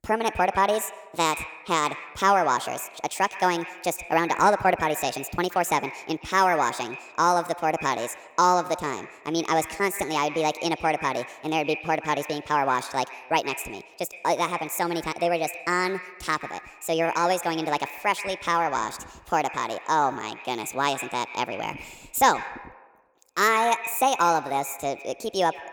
permanent porta potties that had, power washers a truck going just around to all the porta potty stations 24/7 in power washing all of the porta potties all of the time i mean i was constantly i would be like in a porta potty and there would be porta potties being power washed like Right next to me. Just uh, that happened so many times. They were just on top of it. So you're always going into like a freshly power washed porta potty. Oh my goodness. Why isn't that everywhere? So I say all of this to keep you up